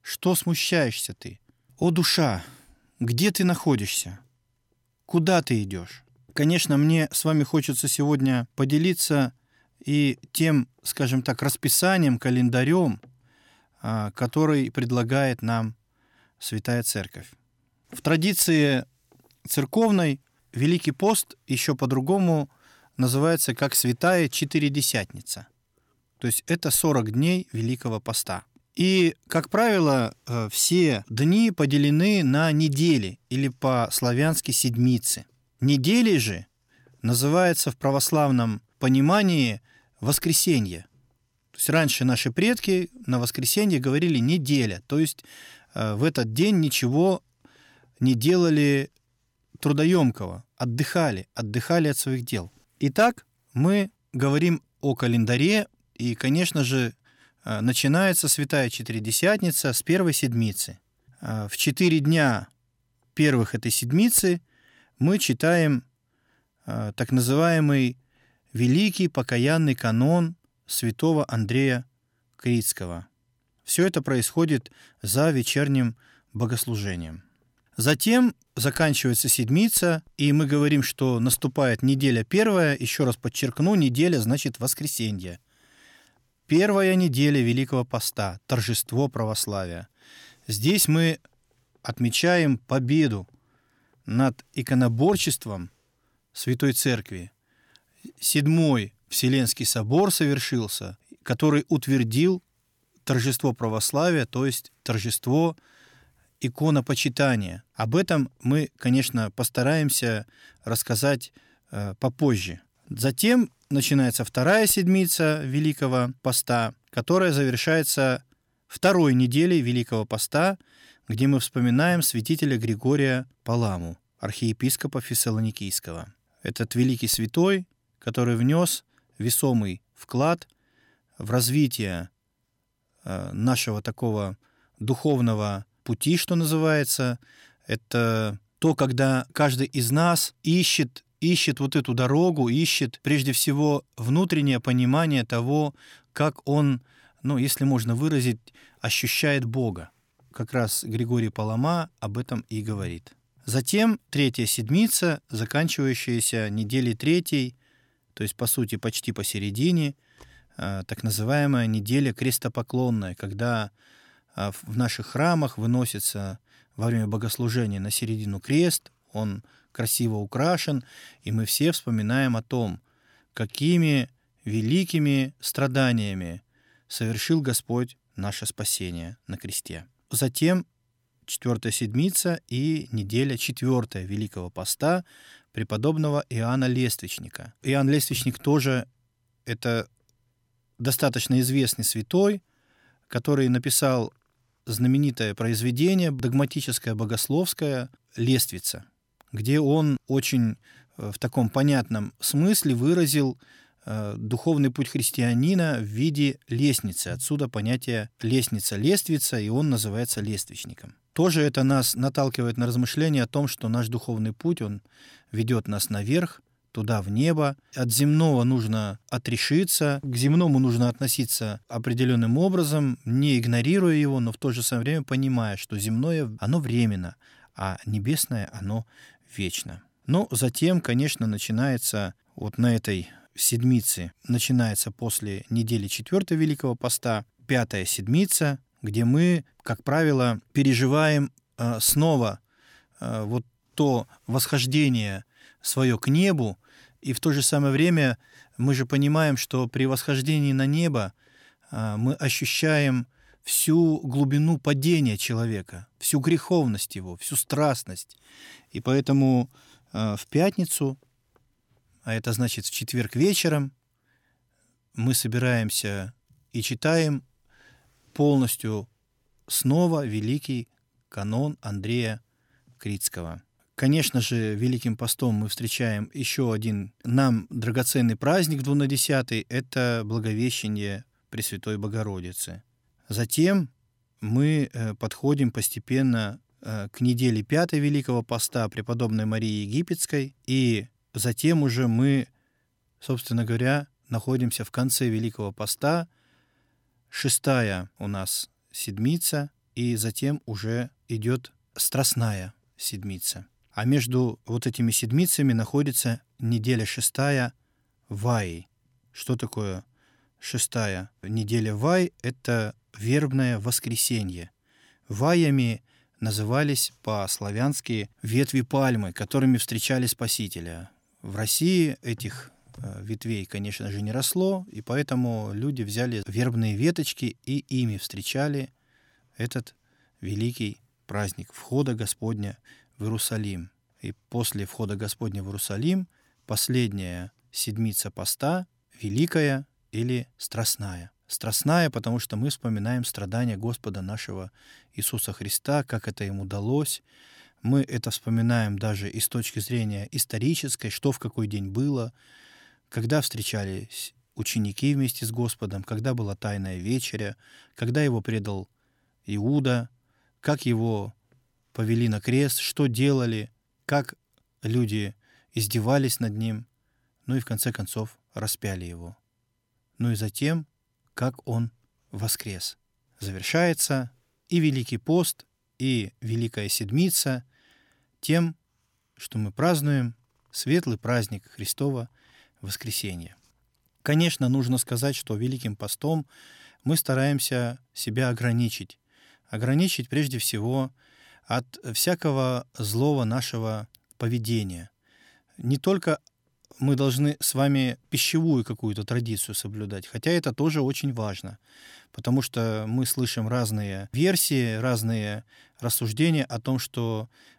что смущаешься ты? О душа, где ты находишься? Куда ты идешь? Конечно, мне с вами хочется сегодня поделиться и тем, скажем так, расписанием, календарем, который предлагает нам Святая Церковь. В традиции церковной Великий Пост еще по-другому называется как Святая Четыредесятница. То есть это 40 дней Великого Поста. И, как правило, все дни поделены на недели или по-славянски седмицы. Недели же называется в православном понимании воскресенье. То есть раньше наши предки на воскресенье говорили неделя, то есть в этот день ничего не делали трудоемкого, отдыхали, отдыхали от своих дел. Итак, мы говорим о календаре, и, конечно же, начинается святая четыридесятница с первой седмицы. В четыре дня первых этой седмицы мы читаем так называемый великий покаянный канон святого Андрея Критского. Все это происходит за вечерним богослужением. Затем заканчивается седмица, и мы говорим, что наступает неделя первая, еще раз подчеркну, неделя значит воскресенье первая неделя Великого Поста, торжество православия. Здесь мы отмечаем победу над иконоборчеством Святой Церкви. Седьмой Вселенский Собор совершился, который утвердил торжество православия, то есть торжество иконопочитания. Об этом мы, конечно, постараемся рассказать попозже. Затем начинается вторая седмица Великого Поста, которая завершается второй неделей Великого Поста, где мы вспоминаем святителя Григория Паламу, архиепископа Фессалоникийского. Этот великий святой, который внес весомый вклад в развитие нашего такого духовного пути, что называется, это то, когда каждый из нас ищет Ищет вот эту дорогу, ищет прежде всего внутреннее понимание того, как он, ну, если можно выразить, ощущает Бога. Как раз Григорий Палома об этом и говорит. Затем третья седмица, заканчивающаяся неделей третьей, то есть, по сути, почти посередине, так называемая неделя крестопоклонная, когда в наших храмах выносится во время богослужения на середину крест он красиво украшен, и мы все вспоминаем о том, какими великими страданиями совершил Господь наше спасение на кресте. Затем четвертая седмица и неделя четвертая Великого Поста преподобного Иоанна Лествичника. Иоанн Лествичник тоже это достаточно известный святой, который написал знаменитое произведение, догматическое, богословское «Лествица» где он очень в таком понятном смысле выразил духовный путь христианина в виде лестницы. Отсюда понятие лестница-лестница, и он называется «лествичником». Тоже это нас наталкивает на размышление о том, что наш духовный путь, он ведет нас наверх, туда в небо. От земного нужно отрешиться, к земному нужно относиться определенным образом, не игнорируя его, но в то же самое время понимая, что земное, оно временно. А небесное, оно вечно. Но затем, конечно, начинается вот на этой седмице, начинается после недели 4 Великого Поста, пятая седмица, где мы, как правило, переживаем снова вот то восхождение свое к небу. И в то же самое время мы же понимаем, что при восхождении на небо мы ощущаем всю глубину падения человека, всю греховность его, всю страстность. И поэтому в пятницу, а это значит в четверг вечером, мы собираемся и читаем полностью снова великий канон Андрея Критского. Конечно же, Великим Постом мы встречаем еще один нам драгоценный праздник 2 на 10 это Благовещение Пресвятой Богородицы. Затем мы подходим постепенно к неделе пятой Великого Поста Преподобной Марии Египетской, и затем уже мы, собственно говоря, находимся в конце Великого Поста. Шестая у нас Седмица, и затем уже идет Страстная Седмица. А между вот этими Седмицами находится неделя шестая Вай. Что такое шестая неделя Вай? Это вербное воскресенье. Ваями назывались по-славянски ветви пальмы, которыми встречали спасителя. В России этих ветвей, конечно же, не росло, и поэтому люди взяли вербные веточки и ими встречали этот великий праздник входа Господня в Иерусалим. И после входа Господня в Иерусалим последняя седмица поста великая или страстная страстная, потому что мы вспоминаем страдания Господа нашего Иисуса Христа, как это им удалось. Мы это вспоминаем даже и с точки зрения исторической, что в какой день было, когда встречались ученики вместе с Господом, когда была тайная вечеря, когда его предал Иуда, как его повели на крест, что делали, как люди издевались над ним, ну и в конце концов распяли его. Ну и затем, как Он воскрес. Завершается и Великий Пост, и Великая Седмица тем, что мы празднуем светлый праздник Христова Воскресения. Конечно, нужно сказать, что Великим Постом мы стараемся себя ограничить. Ограничить прежде всего от всякого злого нашего поведения. Не только от мы должны с вами пищевую какую-то традицию соблюдать, хотя это тоже очень важно, потому что мы слышим разные версии, разные рассуждения о том, что